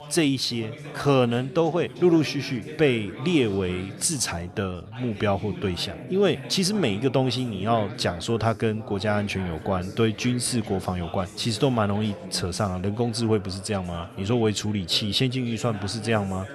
，这一些。可能都会陆陆续续被列为制裁的目标或对象，因为其实每一个东西你要讲说它跟国家安全有关，对军事国防有关，其实都蛮容易扯上。啊，人工智慧不是这样吗？你说为处理器、先进预算不是这样吗